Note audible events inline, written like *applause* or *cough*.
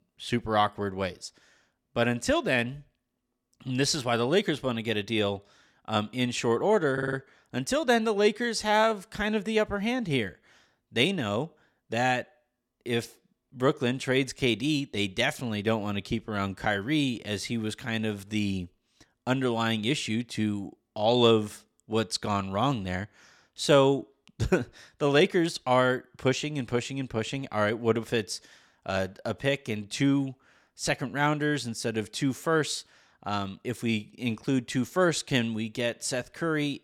super awkward ways. but until then, and this is why the lakers want to get a deal, um, in short order, until then, the Lakers have kind of the upper hand here. They know that if Brooklyn trades KD, they definitely don't want to keep around Kyrie as he was kind of the underlying issue to all of what's gone wrong there. So *laughs* the Lakers are pushing and pushing and pushing. All right, what if it's uh, a pick and two second rounders instead of two firsts? Um, if we include two first, can we get Seth Curry